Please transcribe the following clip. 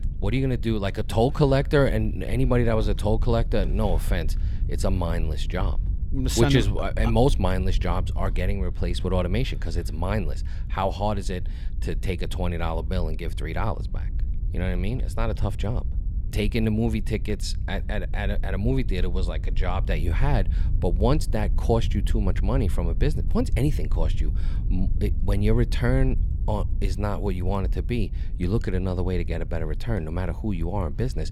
what are you gonna do? Like a toll collector, and anybody that was a toll collector. No offense. It's a mindless job, which is and most mindless jobs are getting replaced with automation because it's mindless. How hard is it to take a twenty-dollar bill and give three dollars back? You know what I mean? It's not a tough job. Taking the movie tickets at, at, at, a, at a movie theater was like a job that you had. But once that cost you too much money from a business, once anything cost you, it, when your return on, is not what you want it to be, you look at another way to get a better return. No matter who you are in business,